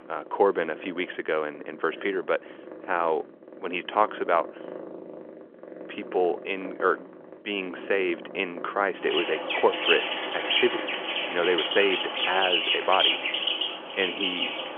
Uh, Corbin a few weeks ago in in first Peter but how when he talks about people in or being saved in Christ it was a corporate activity mm-hmm. you know they were saved as a body and